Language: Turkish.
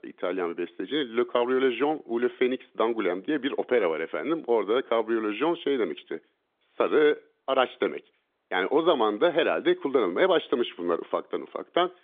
İtalyan bir besteci Le Cabriolet Jean ou Le Phoenix d'Angoulême diye bir opera var efendim. Orada Cabriolet Jean şey demek işte, sarı araç demek yani o zaman da herhalde kullanılmaya başlamış bunlar ufaktan ufaktan